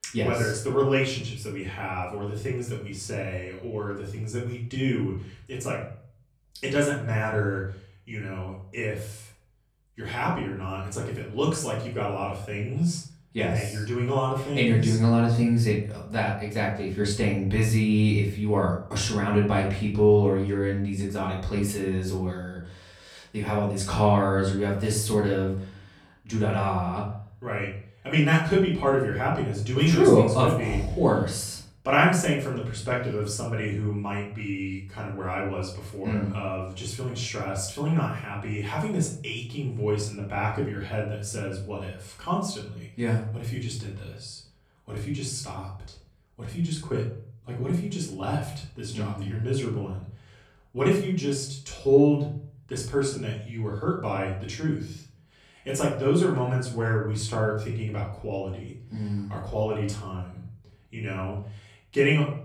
Yes. Whether it's the relationships that we have or the things that we say or the things that we do, it's like, it doesn't matter you know if you're happy or not it's like if it looks like you've got a lot of things yes. and that you're doing a lot of things and you're doing a lot of things that, that exactly if you're staying busy if you are surrounded by people or you're in these exotic places or you have all these cars or you have this sort of do-da-da right i mean that could be part of your happiness doing true. those things of, could of be course. But I'm saying from the perspective of somebody who might be kind of where I was before mm. of just feeling stressed, feeling not happy, having this aching voice in the back of your head that says, What if constantly? Yeah. What if you just did this? What if you just stopped? What if you just quit? Like, what if you just left this job mm-hmm. that you're miserable in? What if you just told this person that you were hurt by the truth? It's like those are moments where we start thinking about quality, mm. our quality time, you know? Getting,